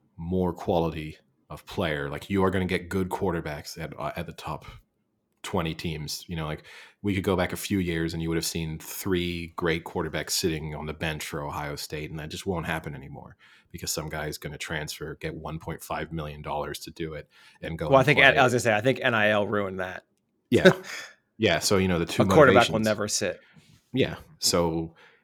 more quality of player. Like you are going to get good quarterbacks at, at the top. 20 teams you know like we could go back a few years and you would have seen three great quarterbacks sitting on the bench for ohio state and that just won't happen anymore because some guy is going to transfer get 1.5 million dollars to do it and go well and i think as it. i was gonna say i think nil ruined that yeah yeah so you know the two a quarterback will never sit yeah so